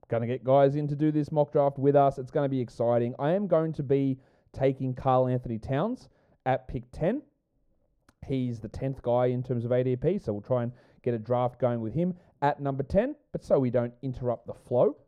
Gonna get guys in to do this mock draft with us. It's gonna be exciting. I am going to be taking Carl Anthony Towns at pick ten. He's the tenth guy in terms of ADP, so we'll try and get a draft going with him at number ten. But so we don't interrupt the flow